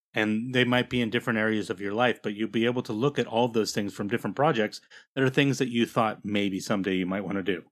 And they might be in different areas of your life, but you'll be able to look at all of those things from different projects that are things that you thought maybe someday you might want to do.